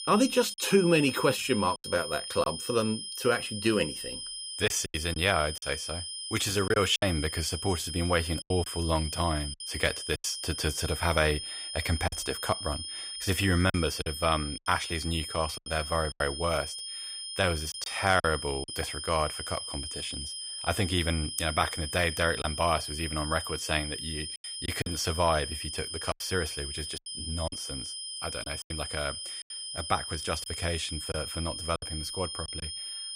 are there just too many question marks about that club for them to actually do anything this season yeah i'd say so which is a real shame because supporters have been waiting an awful long time to get to this, to, to sort of have a, a competitive cup run. Because if you remember, sort of um, Ashley's Newcastle at their very very worst, there was this terrible disregard for cup competitions. I think even you know back in the day, Derek Lambias was even on record saying that you you couldn't survive if you took the cup seriously, which is just nonsense. I don't know; it seemed like a a backwards justification for for not developing the squad properly.